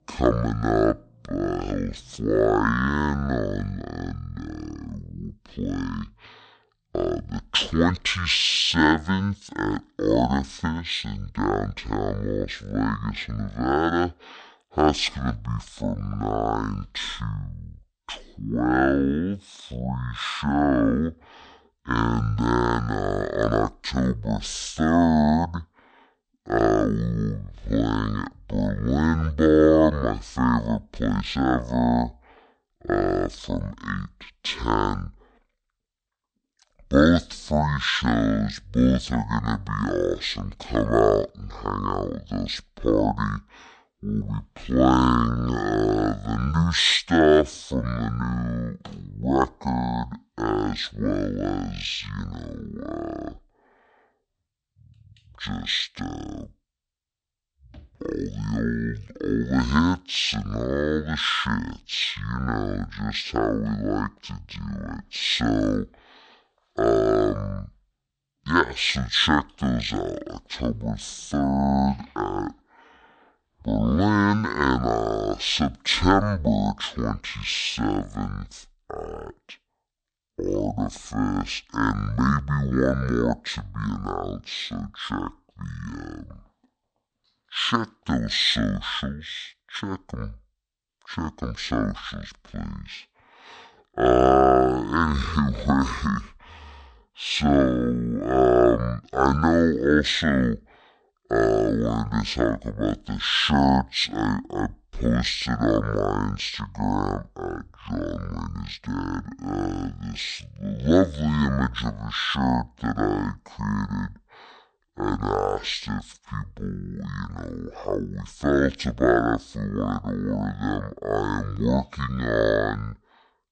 coming up. Uh, he'll fly in on, and uh, we'll play uh, the 27th at Artifice in downtown Las Vegas, Nevada. That's going to be from 9 to 12, free show. And then uh, on October 3rd, uh, we will be playing at Berlin Bar, my favorite place ever. Uh, from eight to ten, both free shows. Both are going to be awesome. Come out and hang out with us, party. We'll be playing uh the new stuff from the new record as well as you know, uh, just uh all the old all the hits and all the shits. You know, just how we like to do it. So, um, yeah. So check those out. October third at Berlin and uh September twenty seventh at Artifice and maybe one more to be announced. So check the um, check those socials. Check them. Check them socials, please. Uh, anyway, so um, I know. Also, uh, I wanted to talk about the shirts. I, I posted on my Instagram at John Wayne is dead uh, this lovely image of a shirt that I had created and asked if people, you know, how we felt about it, if we wanted to order them. I am working on